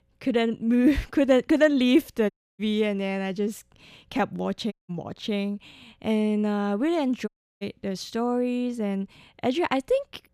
couldn't move, couldn't, couldn't leave the TV. And then I just kept watching and watching and, uh, really enjoy the stories. And actually, I think